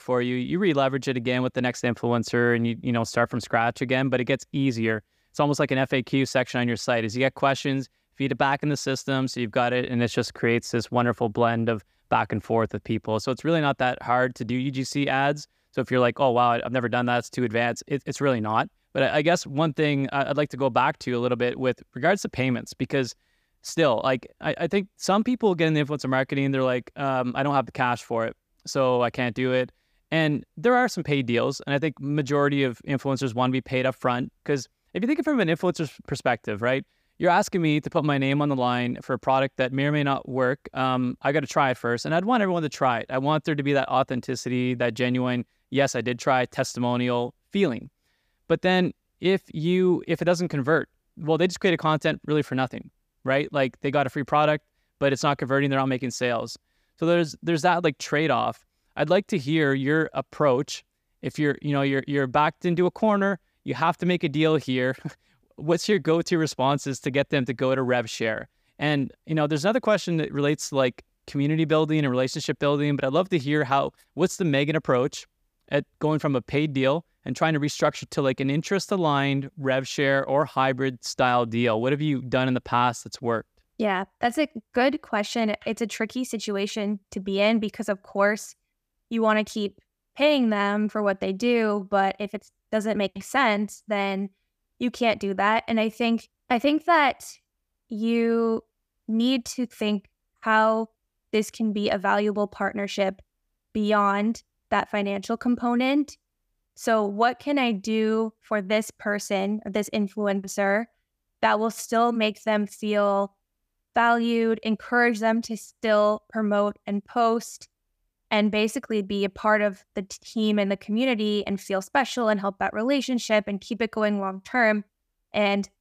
for you. You re-leverage it again with the next influencer and you, you know, start from scratch again, but it gets easier. It's almost like an FAQ section on your site. As you get questions, to back in the system, so you've got it, and it just creates this wonderful blend of back and forth with people. So it's really not that hard to do UGC ads. So if you're like, Oh wow, I've never done that, it's too advanced, it, it's really not. But I guess one thing I'd like to go back to a little bit with regards to payments because still, like, I, I think some people get in the influencer marketing, they're like, um, I don't have the cash for it, so I can't do it. And there are some paid deals, and I think majority of influencers want to be paid up front because if you think of it from an influencer's perspective, right? You're asking me to put my name on the line for a product that may or may not work. Um, I got to try it first, and I'd want everyone to try it. I want there to be that authenticity, that genuine yes, I did try, testimonial feeling. But then, if you if it doesn't convert, well, they just created content really for nothing, right? Like they got a free product, but it's not converting. They're not making sales. So there's there's that like trade off. I'd like to hear your approach. If you're you know you're you're backed into a corner, you have to make a deal here. What's your go to responses to get them to go to RevShare? And, you know, there's another question that relates to like community building and relationship building, but I'd love to hear how, what's the Megan approach at going from a paid deal and trying to restructure to like an interest aligned RevShare or hybrid style deal? What have you done in the past that's worked? Yeah, that's a good question. It's a tricky situation to be in because, of course, you want to keep paying them for what they do. But if it doesn't make sense, then you can't do that and i think i think that you need to think how this can be a valuable partnership beyond that financial component so what can i do for this person or this influencer that will still make them feel valued encourage them to still promote and post and basically be a part of the team and the community and feel special and help that relationship and keep it going long term and